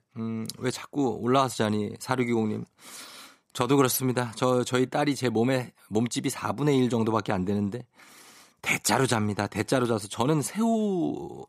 왜 자꾸 올라와서 자니, 사륙이공님 저도 그렇습니다. 저, 저희 딸이 제 몸에, 몸집이 4분의 1 정도밖에 안 되는데, 대짜로 잡니다. 대짜로 자서. 저는 새우